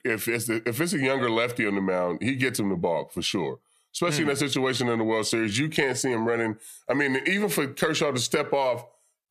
if it's if it's a younger lefty on the mound, he gets him the ball for sure, especially mm. in that situation in the World Series. You can't see him running. I mean, even for Kershaw to step off